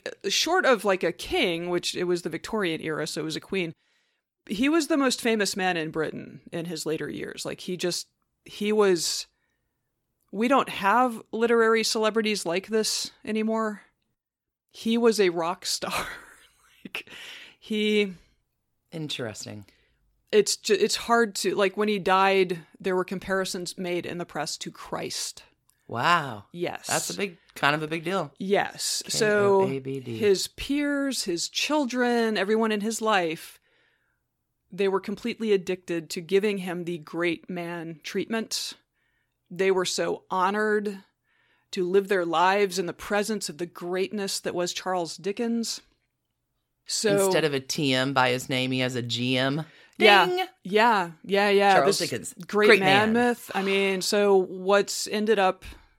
short of like a king which it was the victorian era so it was a queen he was the most famous man in britain in his later years like he just he was we don't have literary celebrities like this anymore he was a rock star like he Interesting. It's just, it's hard to like when he died there were comparisons made in the press to Christ. Wow. Yes. That's a big kind of a big deal. Yes. K-O-A-B-D. So his peers, his children, everyone in his life they were completely addicted to giving him the great man treatment. They were so honored to live their lives in the presence of the greatness that was Charles Dickens. So instead of a TM by his name, he has a GM. Yeah. Yeah. Yeah. Yeah. Charles Dickens. Great Great man man. myth. I mean, so what's ended up,